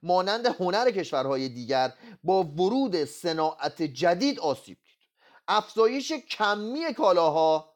مانند هنر کشورهای دیگر با ورود صناعت جدید آسیب دید افزایش کمی کالاها